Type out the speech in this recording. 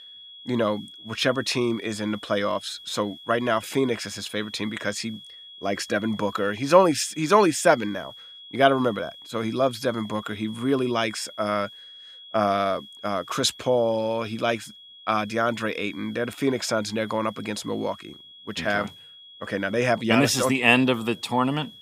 you know, whichever team is in the playoffs. So right now, Phoenix is his favorite team because he likes Devin Booker. He's only he's only seven now. You got to remember that. So he loves Devin Booker. He really likes uh, uh, uh, Chris Paul. He likes uh, DeAndre Ayton. They're the Phoenix Suns, and they're going up against Milwaukee, which have. Okay, now they have. And this is the end of the tournament.